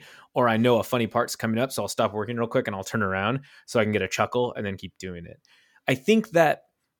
or I know a funny part's coming up, so I'll stop working real quick and I'll turn around so I can get a chuckle and then keep doing it. I think that